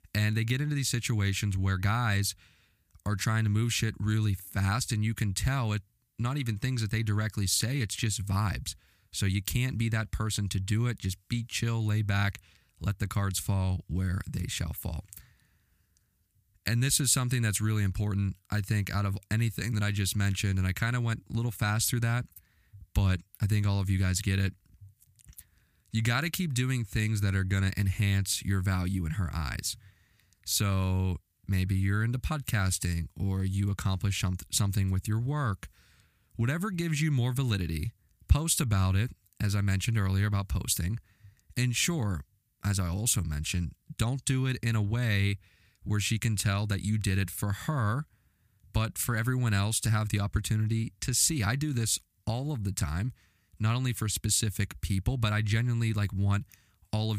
And they get into these situations where guys are trying to move shit really fast and you can tell it not even things that they directly say, it's just vibes. So, you can't be that person to do it. Just be chill, lay back, let the cards fall where they shall fall. And this is something that's really important. I think, out of anything that I just mentioned, and I kind of went a little fast through that, but I think all of you guys get it. You got to keep doing things that are going to enhance your value in her eyes. So, maybe you're into podcasting or you accomplish something with your work, whatever gives you more validity post about it as I mentioned earlier about posting and sure, as I also mentioned, don't do it in a way where she can tell that you did it for her but for everyone else to have the opportunity to see I do this all of the time not only for specific people but I genuinely like want all